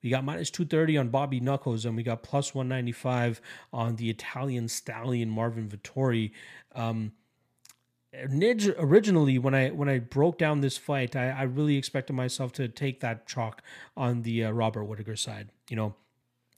We got minus two thirty on Bobby Knuckles, and we got plus one ninety five on the Italian stallion Marvin Vittori. Um, originally when I when I broke down this fight, I, I really expected myself to take that chalk on the uh, Robert Whitaker side. You know,